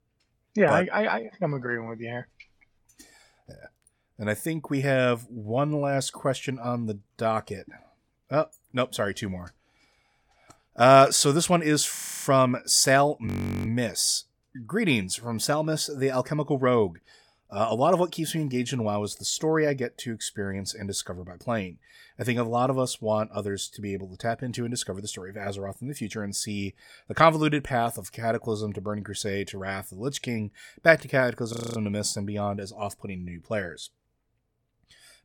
Yeah, but, I, I, I'm I agreeing with you here. Yeah. And I think we have one last question on the docket. Oh, nope, sorry, two more. Uh, so, this one is from Sal Miss. Greetings from Salmus, the Alchemical Rogue. Uh, a lot of what keeps me engaged in WoW is the story I get to experience and discover by playing. I think a lot of us want others to be able to tap into and discover the story of Azeroth in the future and see the convoluted path of Cataclysm to Burning Crusade to Wrath, of the Lich King, back to Cataclysm to Mists and beyond as off-putting new players.